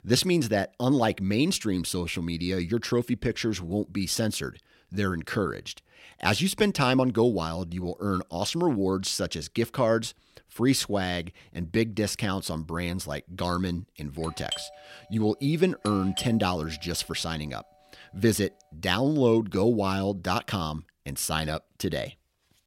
This means that, unlike mainstream social media, your trophy pictures won't be censored, they're encouraged. As you spend time on Go Wild, you will earn awesome rewards such as gift cards, free swag, and big discounts on brands like Garmin and Vortex. You will even earn $10 just for signing up. Visit downloadgowild.com and sign up today.